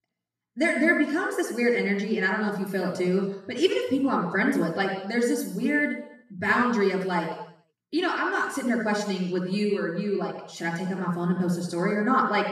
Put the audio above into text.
there, there becomes this weird energy, and I don't know if you feel it too, but even if people I'm friends with, like there's this weird boundary of like, you know, I'm not sitting here questioning with you or you, like, should I take out my phone and post a story or not? Like,